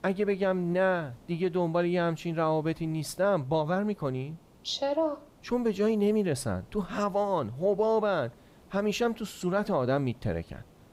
اگه بگم نه دیگه دنبال یه همچین روابطی نیستم باور میکنی؟ چرا؟ چون به جایی نمیرسن تو هوان، حبابن همیشه هم تو صورت آدم میترکن